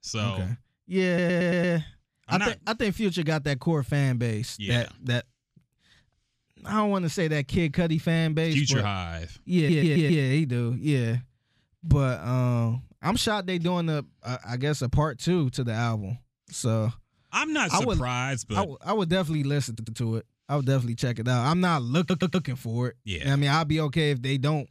So okay. yeah, I'm I think not... I think Future got that core fan base. Yeah. That. that I don't want to say that Kid Cudi fan base. Future Hive. Yeah, he do. Yeah, but um, I'm shocked they doing a, a, I guess a part two to the album. So I'm not I surprised, would, but I, w- I would definitely listen to it. I would definitely check it out. I'm not looking for it. Yeah, you know, I mean, I'll be okay if they don't